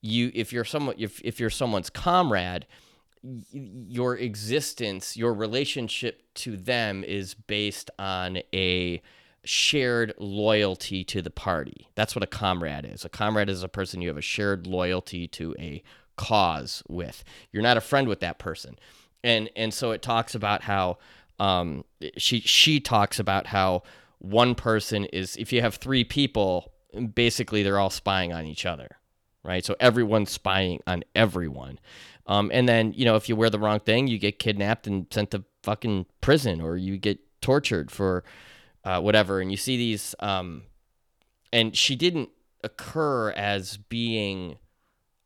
you if you're someone if, if you're someone's comrade your existence your relationship to them is based on a shared loyalty to the party that's what a comrade is a comrade is a person you have a shared loyalty to a cause with you're not a friend with that person and and so it talks about how um, she she talks about how one person is if you have three people, basically they're all spying on each other, right So everyone's spying on everyone. Um, and then you know if you wear the wrong thing, you get kidnapped and sent to fucking prison or you get tortured for uh, whatever and you see these um, and she didn't occur as being